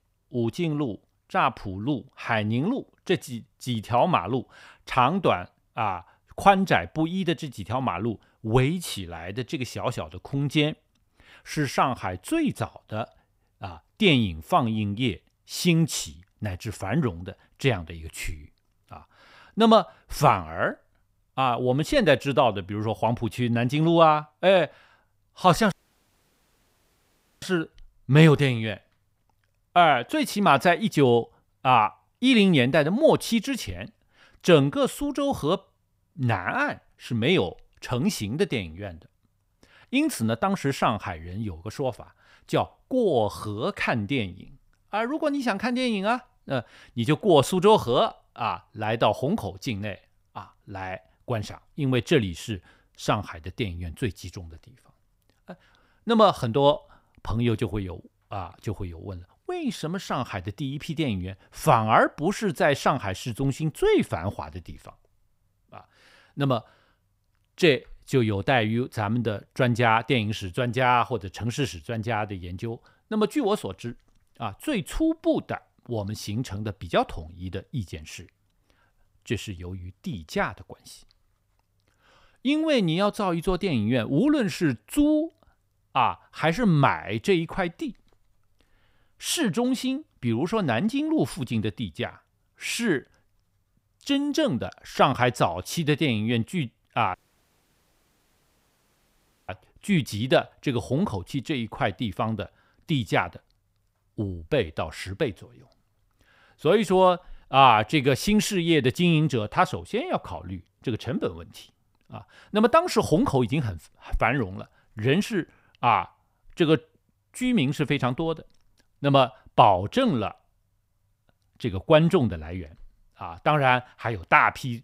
、武进路、乍浦路、海宁路这几几条马路，长短啊、宽窄不一的这几条马路围起来的这个小小的空间，是上海最早的。啊，电影放映业兴起乃至繁荣的这样的一个区域啊，那么反而，啊，我们现在知道的，比如说黄浦区南京路啊，哎，好像是没有电影院，哎，最起码在一九啊一零年代的末期之前，整个苏州河南岸是没有成型的电影院的。因此呢，当时上海人有个说法叫“过河看电影”。啊，如果你想看电影啊，那你就过苏州河啊，来到虹口境内啊，来观赏，因为这里是上海的电影院最集中的地方。那么很多朋友就会有啊，就会有问了，为什么上海的第一批电影院反而不是在上海市中心最繁华的地方？啊，那么这就有待于咱们的专家、电影史专家或者城市史专家的研究。那么据我所知。啊，最初步的我们形成的比较统一的意见是，这是由于地价的关系。因为你要造一座电影院，无论是租啊还是买这一块地，市中心，比如说南京路附近的地价，是真正的上海早期的电影院聚啊聚集的这个虹口区这一块地方的地价的五倍到十倍左右。所以说啊，这个新事业的经营者他首先要考虑这个成本问题啊。那么当时虹口已经很繁荣了，人是啊，这个居民是非常多的，那么保证了这个观众的来源啊。当然还有大批